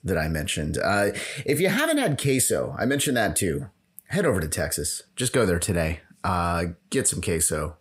that I mentioned? Uh, if you haven't had queso, I mentioned that too, head over to Texas. Just go there today. Uh, get some queso.